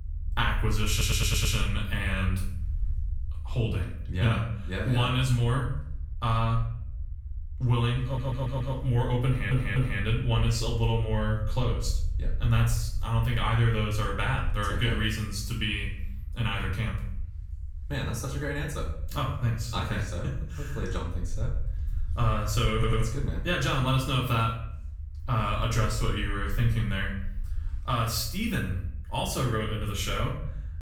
acquisition, and holding. Yeah. Yeah, yeah. One is more uh, willing, more open handed. One is a little more closed. Yeah. And that's, I don't think either of those are bad. There are good reasons to be in either camp. Man, that's such a great answer. Oh, thanks. Okay. I think so. Hopefully, John thinks so. Uh, so. That's good, man. Yeah, John, let us know if that uh, addressed what you were thinking there. Uh, Stephen also wrote into the show,